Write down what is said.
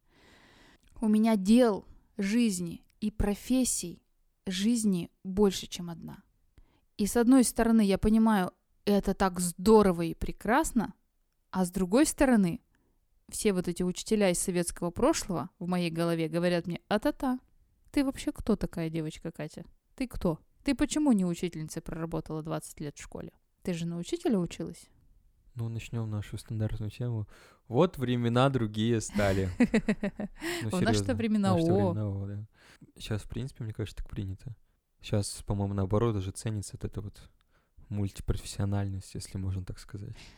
У меня дел, жизни и профессий жизни больше, чем одна. И с одной стороны, я понимаю, это так здорово и прекрасно, а с другой стороны, все вот эти учителя из советского прошлого в моей голове говорят мне: А та-та, ты вообще кто такая девочка Катя? Ты кто? Ты почему не учительница проработала 20 лет в школе? Ты же на учителя училась? Ну, начнем нашу стандартную тему. Вот времена другие стали. У наши то времена о-о-о. Сейчас, в принципе, мне кажется, так принято. Сейчас, по-моему, наоборот, даже ценится это вот мультипрофессиональность, если можно так сказать.